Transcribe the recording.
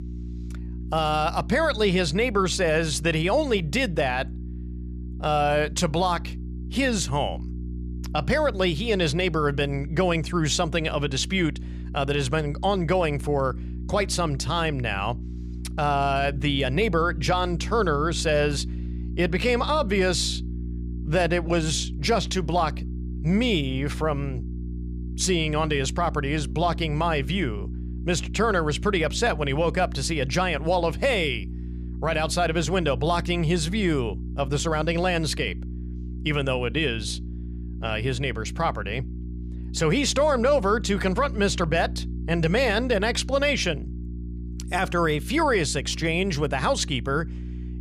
apparently, his neighbor says that he only did that uh, to block his home. Apparently, he and his neighbor have been going through something of a dispute uh, that has been ongoing for quite some time now. Uh, the uh, neighbor, John Turner, says, It became obvious that it was just to block me from seeing onto his properties, blocking my view. Mr. Turner was pretty upset when he woke up to see a giant wall of hay right outside of his window, blocking his view of the surrounding landscape, even though it is uh, his neighbor's property. So he stormed over to confront Mr. Bett and demand an explanation. After a furious exchange with the housekeeper,